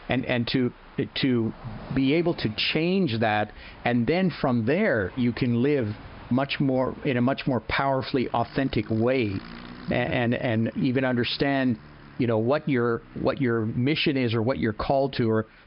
and and to to be able to change that. and then from there, you can live much more in a much more powerfully authentic way and mm-hmm. and, and even understand, you know, what your what your mission is or what you're called to or,